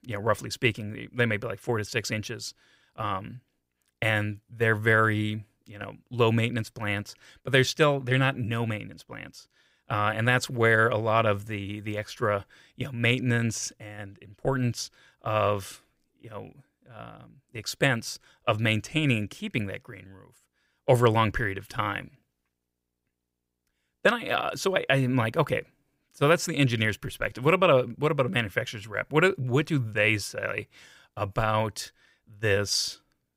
You know roughly speaking they may be like four to six inches um, and they're very you know low maintenance plants but they're still they're not no maintenance plants uh, and that's where a lot of the the extra you know maintenance and importance of you know uh, the expense of maintaining keeping that green roof over a long period of time then I uh, so I am like okay so that's the engineer's perspective what about a, what about a manufacturer's rep what do, what do they say about this